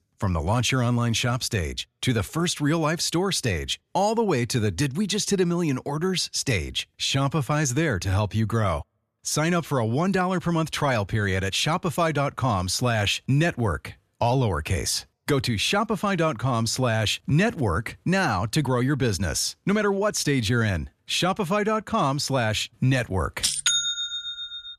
from the launch your online shop stage to the first real-life store stage all the way to the did we just hit a million orders stage shopify's there to help you grow sign up for a $1 per month trial period at shopify.com slash network all lowercase go to shopify.com slash network now to grow your business no matter what stage you're in shopify.com slash network